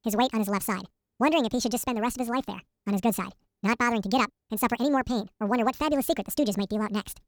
his weight on his left side, wondering if he should just spend the rest of his life there, on his good side, not bothering to get up and suffer any more pain or wonder what fabulous secret the stooges might deal out next.